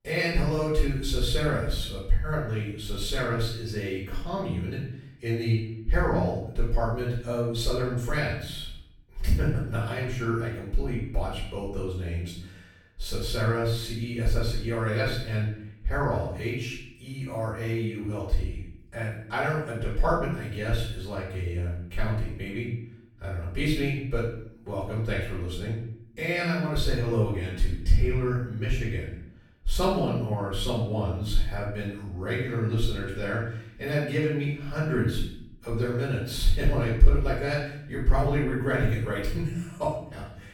And hello to Ciceras. Apparently, Ciceras is a commune in the Herol department of southern France. now, I am sure I completely botched both those names. Sisara so C-E-S-S-E-R-A-S and Harold H E R A U L T. And I don't know, a department, I guess, is like a uh, county, maybe. I don't know. Peace me, but welcome. Thanks for listening. And I want to say hello again to Taylor, Michigan. Someone or some ones have been regular listeners there and have given me hundreds of of Their minutes, and when I put it like that, you're probably regretting it right now.